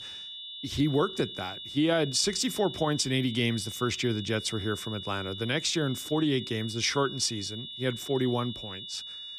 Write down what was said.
he worked at that. He had 64 points in 80 games the first year the Jets were here from Atlanta. The next year in 48 games, the shortened season, he had 41 points